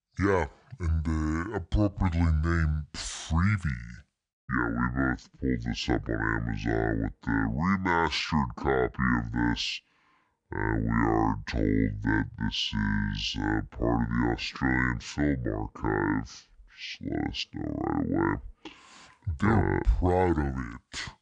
yeah and the appropriately named freebie yeah we both pulled this up on amazon with the remastered copy of this and we are told that this is a part of the australian film archive just let us know right away they're uh, proud of it